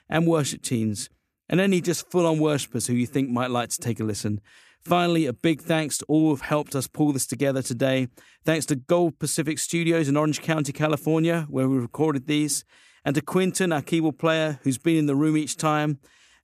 and worship teams and any just full-on worshippers who you think might like to take a listen finally a big thanks to all who've helped us pull this together today thanks to gold pacific studios in orange county california where we recorded these and to quinton our keyboard player who's been in the room each time